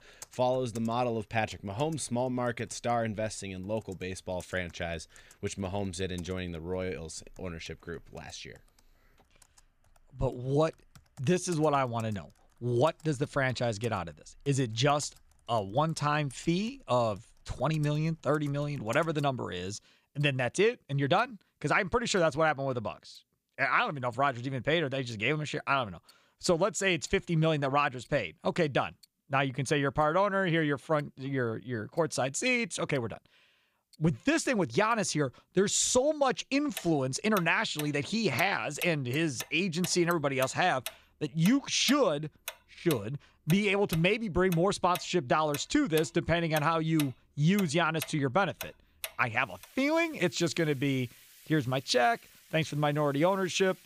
follows the model of Patrick Mahomes, small market star investing in local baseball franchise, which Mahomes did in joining the Royals ownership group last year. But what? This is what I want to know. What does the franchise get out of this? Is it just? a one time fee of 20 million 30 million whatever the number is and then that's it and you're done cuz i'm pretty sure that's what happened with the bucks and i don't even know if rogers even paid or they just gave him a share i don't even know so let's say it's 50 million that rogers paid okay done now you can say you're a part owner here are your front your your court seats okay we're done with this thing with giannis here there's so much influence internationally that he has and his agency and everybody else have that you should should be able to maybe bring more sponsorship dollars to this, depending on how you use Giannis to your benefit. I have a feeling it's just going to be here's my check. Thanks for the minority ownership